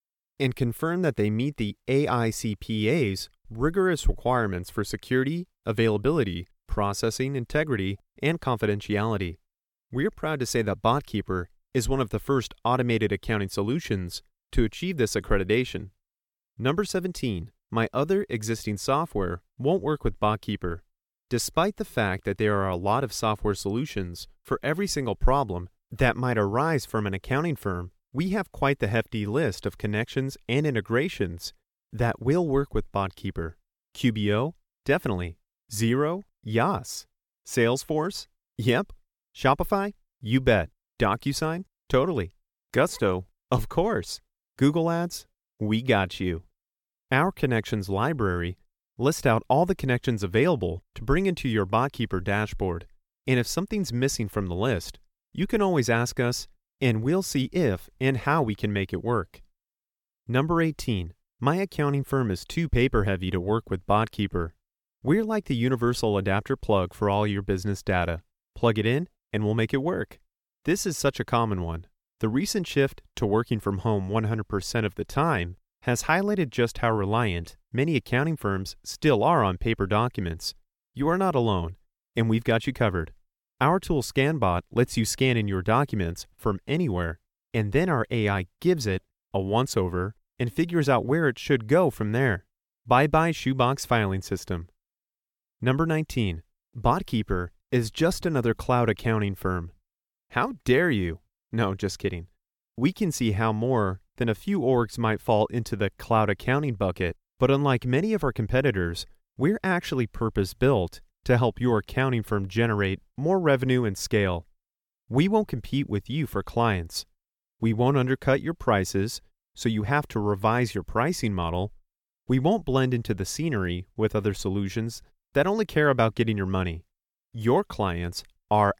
and confirmed that they meet the AICPA's rigorous requirements for security, availability, processing, integrity, and confidentiality. We are proud to say that BotKeeper is one of the first automated accounting solutions to achieve this accreditation. Number 17. My other existing software won't work with BotKeeper. Despite the fact that there are a lot of software solutions for every single problem. That might arise from an accounting firm, we have quite the hefty list of connections and integrations that will work with Botkeeper. QBO? Definitely. Zero? Yas. Salesforce? Yep. Shopify? You bet. DocuSign? Totally. Gusto? Of course. Google Ads? We got you. Our connections library. Lists out all the connections available to bring into your Botkeeper dashboard. And if something's missing from the list, you can always ask us, and we'll see if and how we can make it work. Number 18. My accounting firm is too paper heavy to work with BotKeeper. We're like the universal adapter plug for all your business data. Plug it in, and we'll make it work. This is such a common one. The recent shift to working from home 100% of the time has highlighted just how reliant many accounting firms still are on paper documents. You are not alone, and we've got you covered. Our tool ScanBot lets you scan in your documents from anywhere, and then our AI gives it a once over and figures out where it should go from there. Bye bye, Shoebox Filing System. Number 19. BotKeeper is just another cloud accounting firm. How dare you! No, just kidding. We can see how more than a few orgs might fall into the cloud accounting bucket, but unlike many of our competitors, we're actually purpose built to help your accounting firm generate more revenue and scale. We won't compete with you for clients. We won't undercut your prices so you have to revise your pricing model. We won't blend into the scenery with other solutions that only care about getting your money. Your clients are